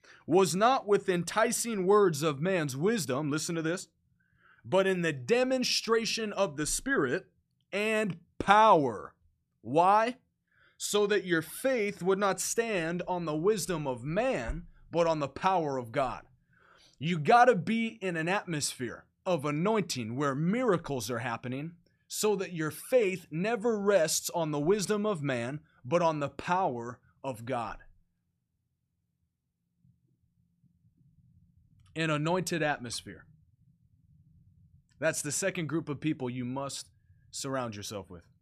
was not with enticing words of man's wisdom, listen to this, but in the demonstration of the Spirit and power. Why? So that your faith would not stand on the wisdom of man, but on the power of God. You got to be in an atmosphere of anointing where miracles are happening so that your faith never rests on the wisdom of man, but on the power of God. An anointed atmosphere. That's the second group of people you must surround yourself with.